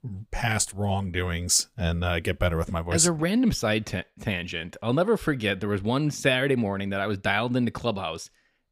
past wrongdoings and uh, get better with my voice. As a random side t- tangent, I'll never forget there was one Saturday morning that I was dialed into Clubhouse.